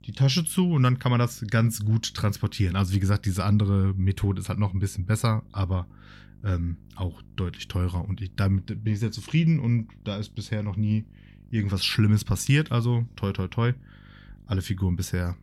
die Tasche zu und dann kann man das ganz gut transportieren. Also wie gesagt, diese andere Methode ist halt noch ein bisschen besser, aber ähm, auch deutlich teurer und ich, damit bin ich sehr zufrieden und da ist bisher noch nie irgendwas Schlimmes passiert, also toi toi toi. Alle Figuren bisher